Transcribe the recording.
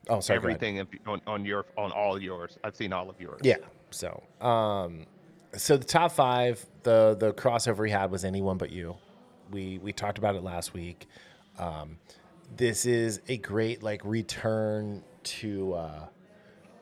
oh sorry everything on, on your on all yours I've seen all of yours yeah so um so the top five the the crossover he had was anyone but you we we talked about it last week um this is a great like return to uh